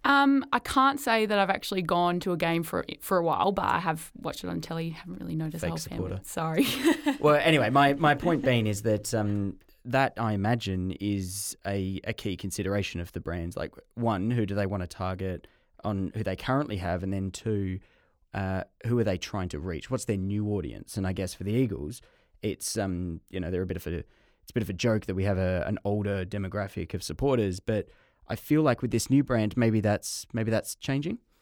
I can't say that I've actually gone to a game for for a while, but I have watched it on telly. I haven't really noticed. Fake Sorry. Well, anyway, my, my point being is that um, that I imagine is a, a key consideration of the brands. Like one, who do they want to target on who they currently have, and then two. Uh, who are they trying to reach? What's their new audience? And I guess for the Eagles, it's um, you know they're a bit of a it's a bit of a joke that we have a, an older demographic of supporters. But I feel like with this new brand, maybe that's maybe that's changing.